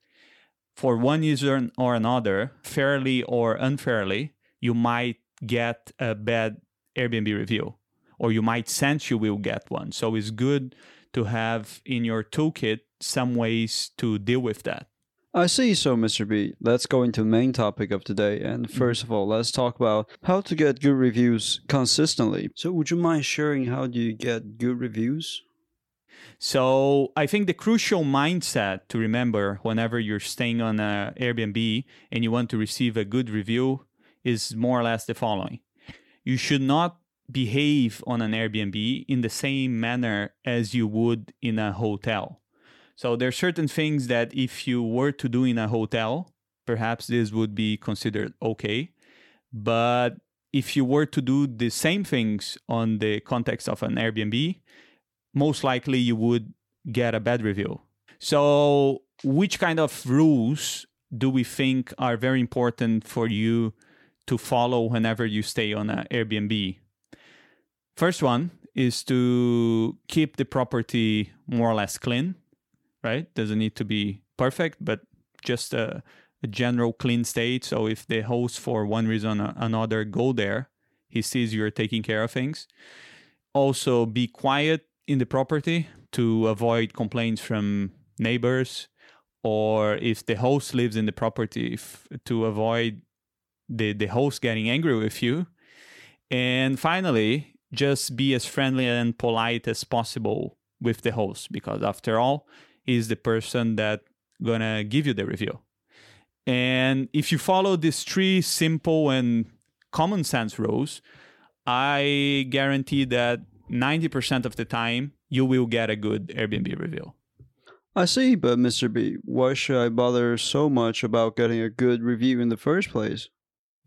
for one user or another fairly or unfairly you might get a bad airbnb review or you might sense you will get one so it's good to have in your toolkit some ways to deal with that I see so Mr. B. Let's go into the main topic of today. And first of all, let's talk about how to get good reviews consistently. So would you mind sharing how do you get good reviews? So I think the crucial mindset to remember whenever you're staying on an Airbnb and you want to receive a good review is more or less the following. You should not behave on an Airbnb in the same manner as you would in a hotel. So, there are certain things that if you were to do in a hotel, perhaps this would be considered okay. But if you were to do the same things on the context of an Airbnb, most likely you would get a bad review. So, which kind of rules do we think are very important for you to follow whenever you stay on an Airbnb? First one is to keep the property more or less clean right? Doesn't need to be perfect, but just a, a general clean state. So if the host for one reason or another go there, he sees you're taking care of things. Also be quiet in the property to avoid complaints from neighbors or if the host lives in the property if, to avoid the, the host getting angry with you. And finally, just be as friendly and polite as possible with the host because after all, is the person that gonna give you the review and if you follow these three simple and common sense rules i guarantee that 90% of the time you will get a good airbnb review i see but mr b why should i bother so much about getting a good review in the first place